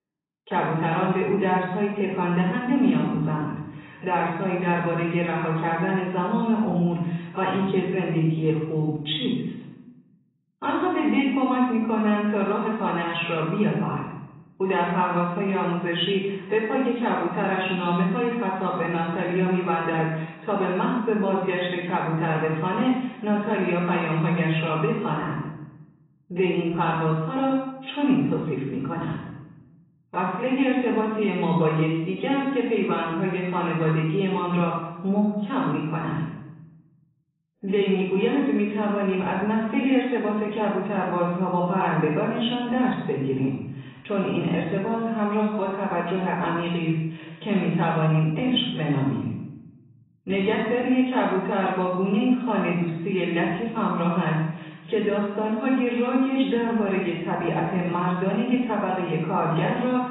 کبوتران به او درس‌های تکان دهنده می‌آموزند درس‌هایی درباره رها کردن زمام امور و اینکه زندگی خوب چیست آنها به دی کمک می‌کنند تا راه خانهاش را بیابد او در پروازهای آموزشی به پای کبوترش نامه های خطاب به ناتالیا می‌بندد تا به محض بازگشت کبوتر به خانه ناتالیا پیامهایش را بخواند. ده این پروازها را چنین توصیف می‌کند. وسیله ارتباطی ما با یکدیگر که پیوندهای خانوادگی من را محکم می کند. دی می گوید می توانیم از نحوه ارتباط کبوتربازها با پرندگانشان درس بگیریم چون این ارتباط همراه با توجه عمیقی است که می توانیم عشق بنامیم. نگهداری کبوتر با گونه خانه دوستی لطیف همراه است که داستانهای رایج درباره طبیعت مردانه ی طبقه ی کارگر را